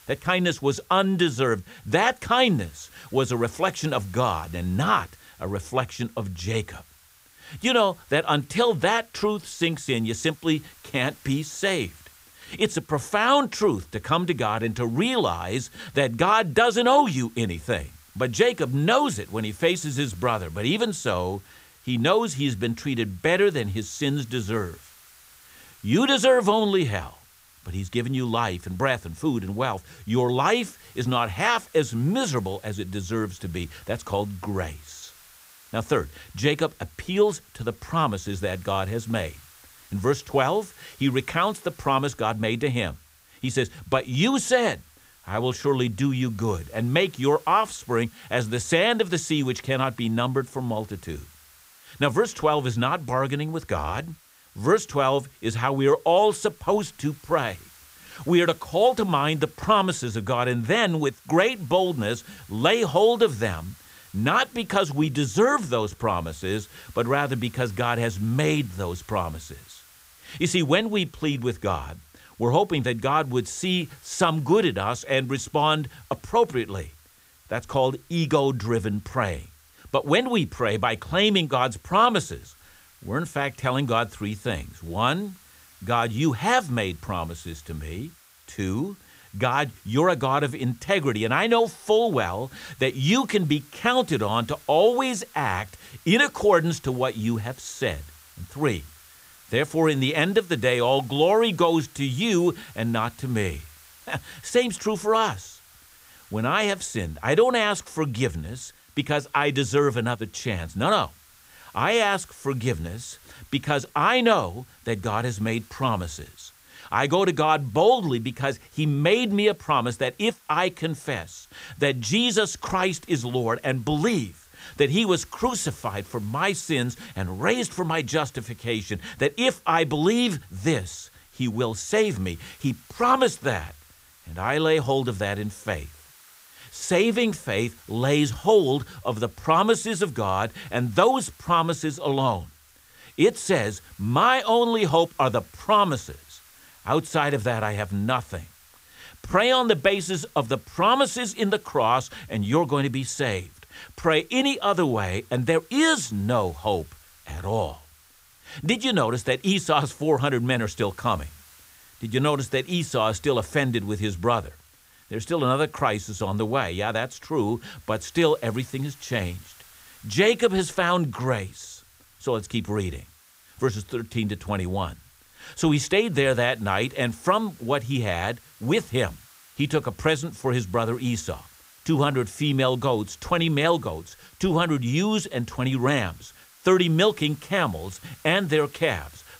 That kindness was undeserved. That kindness was a reflection of God and not a reflection of Jacob. You know that until that truth sinks in, you simply can't be saved. It's a profound truth to come to God and to realize that God doesn't owe you anything. But Jacob knows it when he faces his brother. But even so, he knows he's been treated better than his sins deserve. You deserve only hell, but he's given you life and breath and food and wealth. Your life is not half as miserable as it deserves to be. That's called grace. Now, third, Jacob appeals to the promises that God has made. In verse 12, he recounts the promise God made to him. He says, But you said, I will surely do you good and make your offspring as the sand of the sea, which cannot be numbered for multitude. Now, verse 12 is not bargaining with God. Verse 12 is how we are all supposed to pray. We are to call to mind the promises of God and then, with great boldness, lay hold of them, not because we deserve those promises, but rather because God has made those promises. You see, when we plead with God, we're hoping that God would see some good in us and respond appropriately. That's called ego driven praying. But when we pray by claiming God's promises, we're in fact telling God three things one, God, you have made promises to me. Two, God, you're a God of integrity, and I know full well that you can be counted on to always act in accordance to what you have said. And three, Therefore in the end of the day all glory goes to you and not to me. Same's true for us. When I have sinned, I don't ask forgiveness because I deserve another chance. No, no. I ask forgiveness because I know that God has made promises. I go to God boldly because He made me a promise that if I confess that Jesus Christ is Lord and believe that He was crucified for my sins and raised for my justification, that if I believe this, He will save me. He promised that, and I lay hold of that in faith. Saving faith lays hold of the promises of God and those promises alone. It says, My only hope are the promises. Outside of that, I have nothing. Pray on the basis of the promises in the cross, and you're going to be saved. Pray any other way, and there is no hope at all. Did you notice that Esau's 400 men are still coming? Did you notice that Esau is still offended with his brother? There's still another crisis on the way. Yeah, that's true, but still everything has changed. Jacob has found grace. So let's keep reading verses 13 to 21. So he stayed there that night, and from what he had with him he took a present for his brother Esau two hundred female goats, twenty male goats, two hundred ewes and twenty rams, thirty milking camels and their calves,